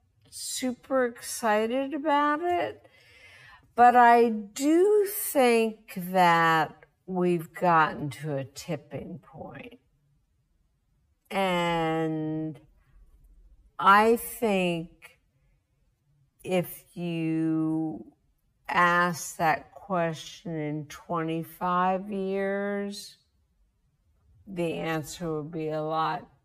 super excited about it. but i do think that we've gotten to a tipping point. and i think, if you ask that question in twenty-five years, the answer would be a lot,